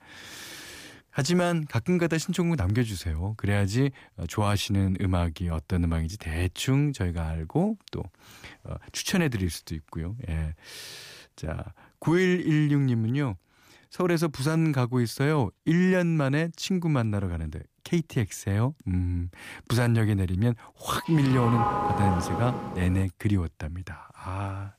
하지만 가끔가다 신청곡 남겨 주세요. 그래야지 좋아하시는 음악이 어떤 음악인지 대충 저희가 알고 또 추천해 드릴 수도 있고요. 네. 자, 9116님은요. 서울에서 부산 가고 있어요. 1년 만에 친구 만나러 가는데 KTX예요. 음. 부산역에 내리면 확 밀려오는 바다 냄새가 내내 그리웠답니다. 아,